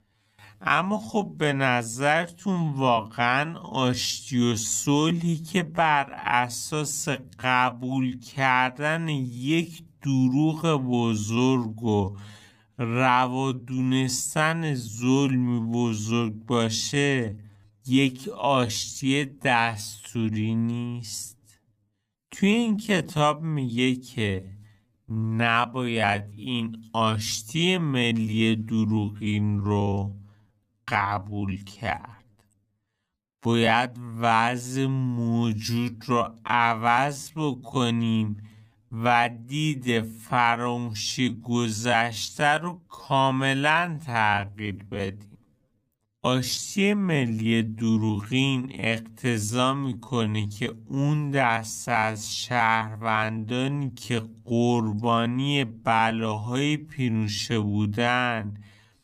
اما خب به نظرتون واقعا آشتی و صلحی که بر اساس قبول کردن یک دروغ بزرگ و روادونستن ظلمی بزرگ باشه یک آشتی دستوری نیست توی این کتاب میگه که نباید این آشتی ملی دروغین رو قبول کرد باید وضع موجود رو عوض بکنیم و دید فراموشی گذشته رو کاملا تغییر بدیم. آشتی ملی دروغین اقتضا میکنه که اون دست از شهروندانی که قربانی بلاهای پینوشه بودن